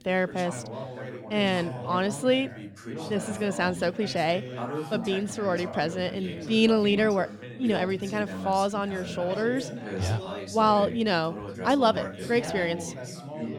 therapist, and honestly, this is going to sound so cliche, but being sorority president and being a leader where you know everything kind of falls on your shoulders. Yeah. While you know I love it. Great experience.